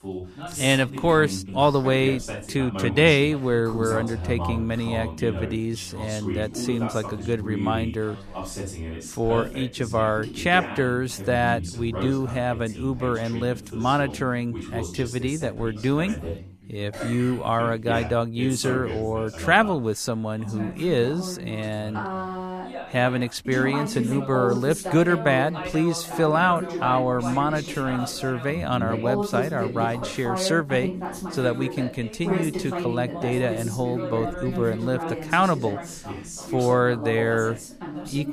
and of course, all the way to today, where we're undertaking many activities, and that seems like a good reminder for each of our chapters that we do have an Uber and Lyft monitoring activity that we're doing if you are a guide dog user or travel with someone who is and have an experience in Uber or Lyft good or bad please fill out our monitoring survey on our website our rideshare survey so that we can continue to collect data and hold both Uber and Lyft accountable for their